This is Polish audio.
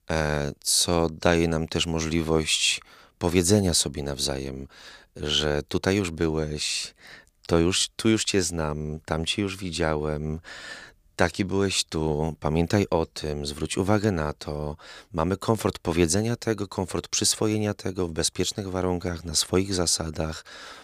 co daje nam też możliwość powiedzenia sobie nawzajem że tutaj już byłeś, to już tu już cię znam, tam cię już widziałem, taki byłeś tu, pamiętaj o tym, zwróć uwagę na to, mamy komfort powiedzenia tego, komfort przyswojenia tego, w bezpiecznych warunkach, na swoich zasadach.